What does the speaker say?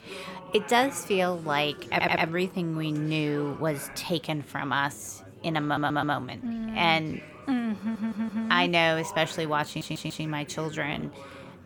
It does feel like everything we knew was taken from us in a moment. Mm. And mm-hmm. I know, especially watching my children,